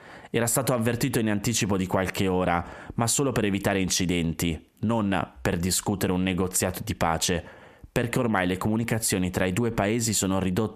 Era stato avvertito in anticipo di qualche ora, ma solo per evitare incidenti. Non per discutere un negoziato di pace, perché ormai le comunicazioni tra i due paesi sono